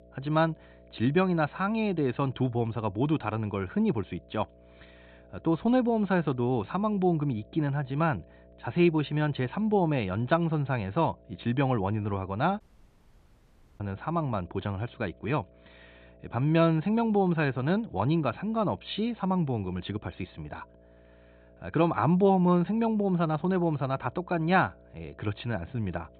하지만 질병이나 상해에 대해선 두 보험사가 모두 다르는 걸 흔히 볼수 있죠 또 손해보험사에서도 사망보험금이 있기는 하지만 자세히 보시면 제3보험의 연장선상에서 이 질병을 원인으로 하거나 하는 사망만 보장을 할 수가 있고요 반면 생명보험사에서는 원인과 상관없이 사망보험금을 지급할 수 있습니다 그럼 암보험은 생명보험사나 손해보험사나 다 똑같냐? 예, 그렇지는 않습니다.